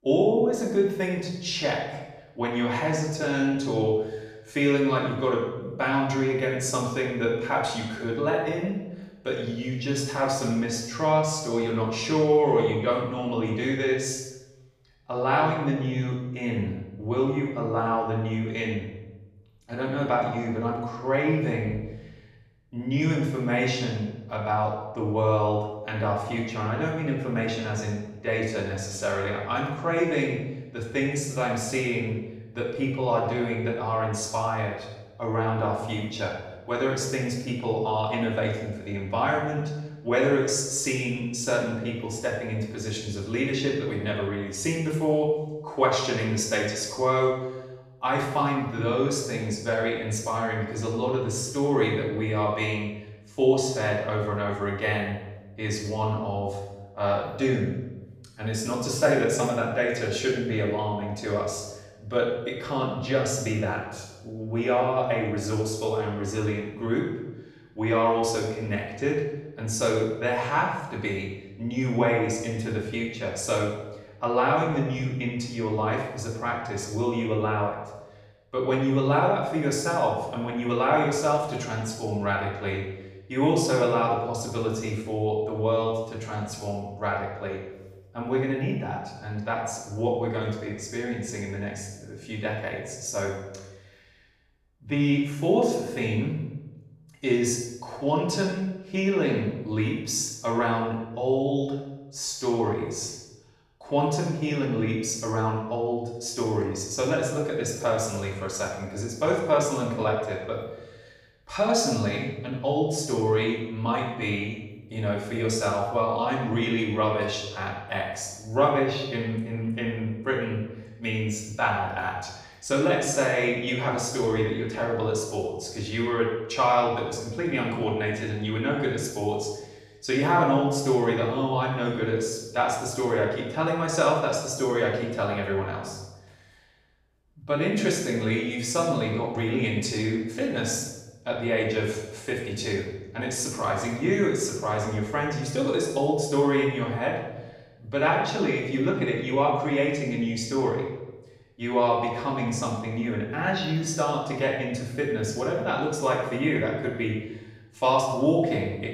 Always a good thing to check when you're hesitant or Feeling like you've got a boundary against something that perhaps you could let in, but you just have some mistrust, or you're not sure, or you don't normally do this. Allowing the new in. Will you allow the new in? I don't know about you, but I'm craving new information about the world and our future. And I don't mean information as in data necessarily. I'm craving the things that I'm seeing. That people are doing that are inspired around our future. Whether it's things people are innovating for the environment, whether it's seeing certain people stepping into positions of leadership that we've never really seen before, questioning the status quo. I find those things very inspiring because a lot of the story that we are being force fed over and over again is one of uh, doom. And it's not to say that some of that data shouldn't be alarming to us, but it can't just be that. We are a resourceful and resilient group. We are also connected. And so there have to be new ways into the future. So allowing the new into your life is a practice. Will you allow it? But when you allow that for yourself and when you allow yourself to transform radically, you also allow the possibility for the world to transform radically. And we're going to need that. And that's what we're going to be experiencing in the next few decades. So, the fourth theme is quantum healing leaps around old stories. Quantum healing leaps around old stories. So, let's look at this personally for a second, because it's both personal and collective. But, personally, an old story might be. You know, for yourself, well, I'm really rubbish at X. Rubbish in, in in Britain means bad at. So let's say you have a story that you're terrible at sports, because you were a child that was completely uncoordinated and you were no good at sports. So you have an old story that, oh, I'm no good at that's the story I keep telling myself, that's the story I keep telling everyone else. But interestingly, you've suddenly got really into fitness at the age of 52. And it's surprising you, it's surprising your friends. You've still got this old story in your head. But actually, if you look at it, you are creating a new story. You are becoming something new. And as you start to get into fitness, whatever that looks like for you, that could be fast walking, it